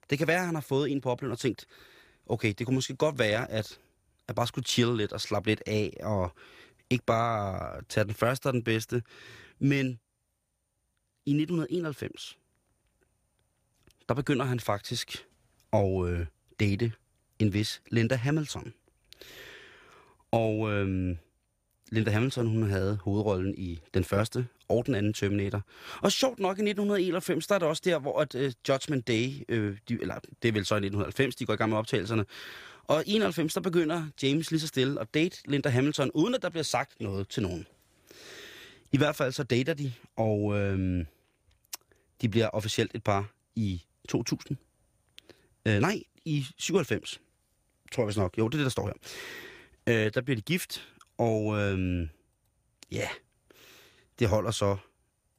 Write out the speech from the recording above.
Det kan være, at han har fået en på Opløn og tænkt, okay, det kunne måske godt være, at jeg bare skulle chille lidt og slappe lidt af, og ikke bare tage den første og den bedste. Men i 1991, der begynder han faktisk at øh, date en vis Linda Hamilton. Og. Øh, Linda Hamilton, hun havde hovedrollen i den første og den anden Terminator. Og sjovt nok i 1991, der er det også der, hvor et, uh, Judgment Day, øh, de, eller det er vel så i 1990, de går i gang med optagelserne. Og i 91, der begynder James lige så stille at date Linda Hamilton, uden at der bliver sagt noget til nogen. I hvert fald så dater de, og øh, de bliver officielt et par i 2000. Øh, nej, i 97, tror jeg vist nok. Jo, det er det, der står her. Øh, der bliver de gift. Og øhm, ja, det holder så